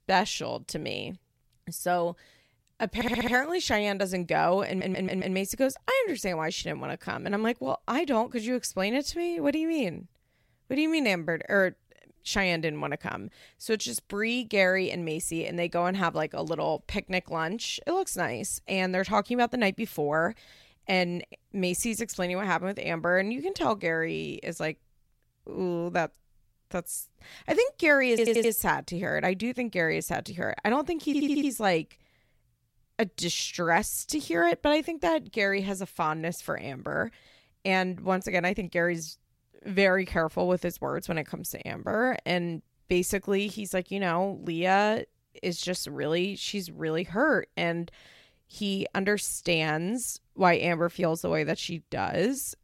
to me. So, apparently, Cheyenne doesn't go, and Macy goes. I understand why she didn't want to come, and I'm like, well, I don't. Could you explain it to me? What do you mean? What do you mean Amber or Cheyenne didn't want to come? So it's just Bree, Gary, and Macy, and they go and have like a little picnic lunch. It looks nice, and they're talking about the night before and Macy's explaining what happened with Amber and you can tell Gary is like ooh that that's i think Gary is sad to hear it i do think Gary is sad to hear it i don't think he's like a distressed to hear it but i think that Gary has a fondness for Amber and once again i think Gary's very careful with his words when it comes to Amber and basically he's like you know Leah is just really she's really hurt and he understands why Amber feels the way that she does,